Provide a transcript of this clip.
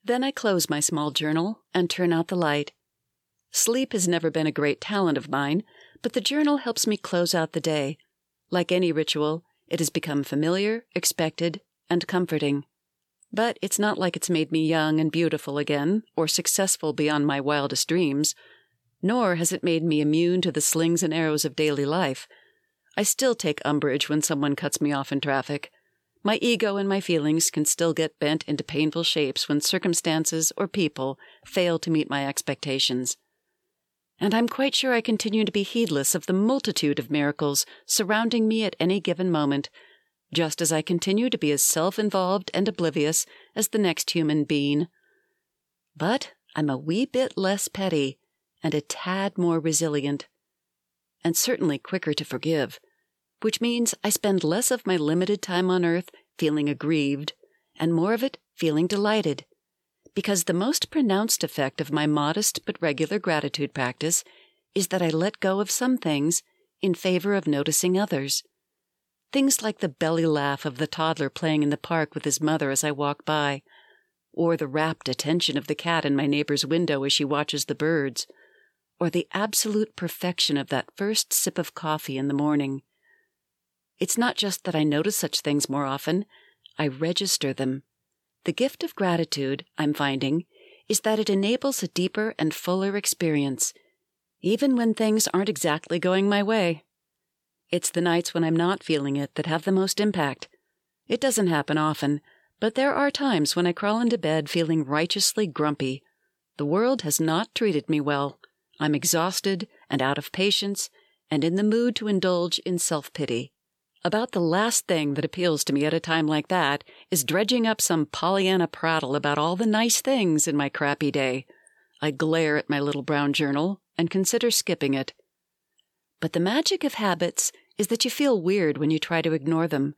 Then I close my small journal and turn out the light. Sleep has never been a great talent of mine, but the journal helps me close out the day. Like any ritual, it has become familiar, expected, and comforting. But it's not like it's made me young and beautiful again, or successful beyond my wildest dreams, nor has it made me immune to the slings and arrows of daily life. I still take umbrage when someone cuts me off in traffic. My ego and my feelings can still get bent into painful shapes when circumstances or people fail to meet my expectations. And I'm quite sure I continue to be heedless of the multitude of miracles surrounding me at any given moment, just as I continue to be as self-involved and oblivious as the next human being. But I'm a wee bit less petty and a tad more resilient, and certainly quicker to forgive, which means I spend less of my limited time on earth feeling aggrieved and more of it feeling delighted. Because the most pronounced effect of my modest but regular gratitude practice is that I let go of some things in favor of noticing others. Things like the belly laugh of the toddler playing in the park with his mother as I walk by, or the rapt attention of the cat in my neighbor's window as she watches the birds, or the absolute perfection of that first sip of coffee in the morning. It's not just that I notice such things more often, I register them. The gift of gratitude, I'm finding, is that it enables a deeper and fuller experience, even when things aren't exactly going my way. It's the nights when I'm not feeling it that have the most impact. It doesn't happen often, but there are times when I crawl into bed feeling righteously grumpy. The world has not treated me well. I'm exhausted and out of patience and in the mood to indulge in self-pity. About the last thing that appeals to me at a time like that is dredging up some Pollyanna prattle about all the nice things in my crappy day. I glare at my little brown journal and consider skipping it. But the magic of habits is that you feel weird when you try to ignore them.